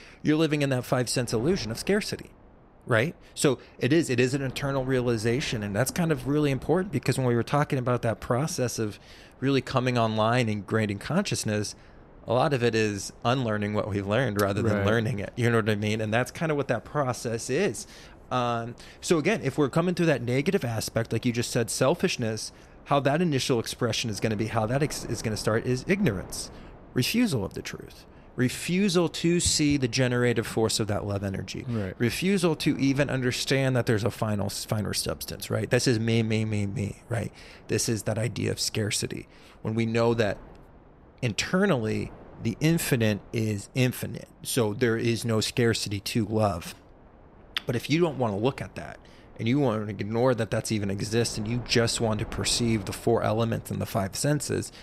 you're living in that five sense illusion of scarcity Right, so it is. It is an internal realization, and that's kind of really important because when we were talking about that process of really coming online and granting consciousness, a lot of it is unlearning what we've learned rather than right. learning it. You know what I mean? And that's kind of what that process is. Um, so again, if we're coming through that negative aspect, like you just said, selfishness, how that initial expression is going to be, how that ex- is going to start, is ignorance, refusal of the truth. Refusal to see the generative force of that love energy. Right. Refusal to even understand that there's a final finer substance, right? This is me, me, me, me, right? This is that idea of scarcity when we know that internally the infinite is infinite. So there is no scarcity to love. But if you don't want to look at that and you want to ignore that that's even exists and you just want to perceive the four elements and the five senses,